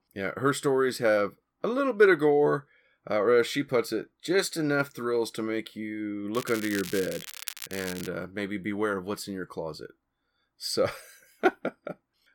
Yeah, her stories have a little bit of gore, uh, or as she puts it, just enough thrills to make you look under your bed and uh, maybe beware of what's in your closet. So,